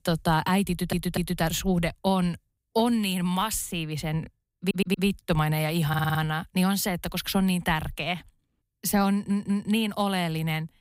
tota äiti-tytärsuhde on, on niin massiivisen vittumainen ja ihana, niin on se, että koska se on niin tärkeä, se on niin oleellinen